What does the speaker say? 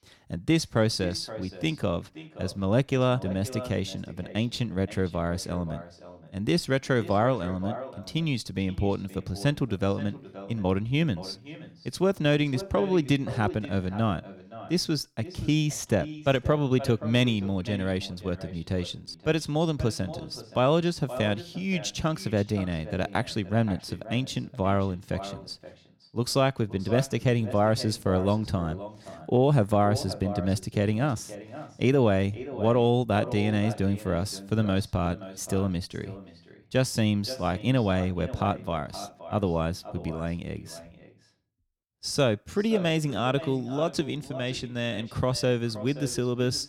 And this process we think of as molecular domestication of an ancient retrovirus element. And this retroviral element continues to be important for placental development in modern humans. It's worth noting this probably didn't happen overnight. This was a key step, but it probably took many more generations worth of mutations. But it's more than placentas. Biologists have found huge chunks of our DNA that are actually remnants of ancient viral infections. Looks like we've been domesticating viruses for a long time, or have viruses been domesticating us? Either way, what all that DNA is doing for us, for the most part, is still a mystery. Just seems like, in a way, we're part virus, otherwise, we'd be laying eggs. So, pretty amazing article, lots of information there and crossovers with the syllabus.